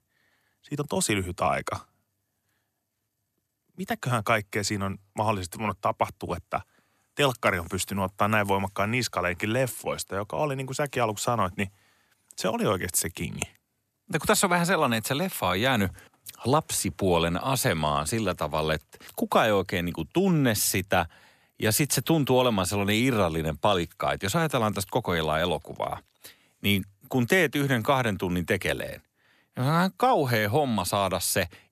siitä on tosi lyhyt aika. Mitäköhän kaikkea siinä on mahdollisesti voinut tapahtua, että telkkari on pystynyt ottaa näin voimakkaan niskaleinkin leffoista, joka oli, niin kuin säkin aluksi sanoit, niin se oli oikeasti se kingi. No, tässä on vähän sellainen, että se leffa on jäänyt lapsipuolen asemaan sillä tavalla, että kuka ei oikein niin kuin tunne sitä ja sitten se tuntuu olemaan sellainen irrallinen palikka. Että jos ajatellaan tästä koko elokuvaa, niin kun teet yhden kahden tunnin tekeleen, niin on vähän kauhea homma saada se